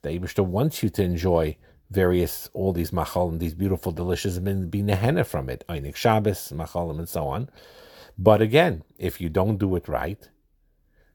the Yishter wants you to enjoy various all these machalim, these beautiful, delicious, and bin, be from it. Einig Shabbos machalim and so on. But again, if you don't do it right,